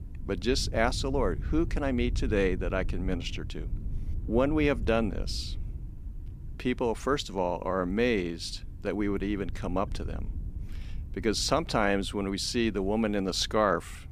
But just ask the Lord, who can I meet today that I can minister to? When we have done this, people, first of all, are amazed that we would even come up to them. Because sometimes when we see the woman in the scarf